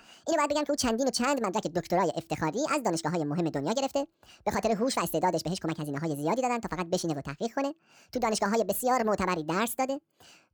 اینو باید بگم که او چندین و چند مدرک دکترای افتخاری از دانشگاه های مهم دنیا گرفته به خاطر هوش و استعدادش بهش کمک هزینه های زیادی دادن تا فقط بشینه و تحقیق کنه تو دانشگاه های بسیار معتبری درس داده